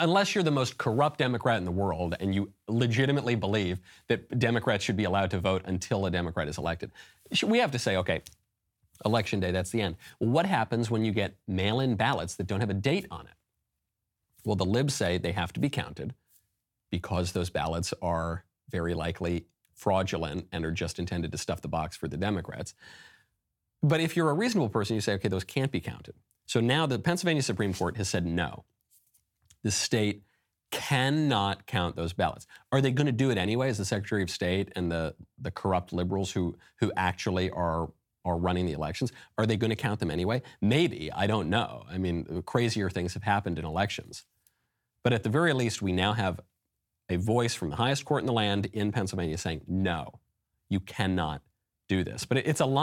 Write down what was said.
Unless you're the most corrupt Democrat in the world and you legitimately believe that Democrats should be allowed to vote until a Democrat is elected, we have to say, okay, election day, that's the end. What happens when you get mail in ballots that don't have a date on it? Well, the Libs say they have to be counted because those ballots are very likely fraudulent and are just intended to stuff the box for the Democrats. But if you're a reasonable person, you say, okay, those can't be counted. So now the Pennsylvania Supreme Court has said no. The state cannot count those ballots. Are they going to do it anyway as the Secretary of State and the, the corrupt liberals who, who actually are, are running the elections? Are they going to count them anyway? Maybe. I don't know. I mean, crazier things have happened in elections. But at the very least, we now have a voice from the highest court in the land in Pennsylvania saying, no, you cannot do this. But it's a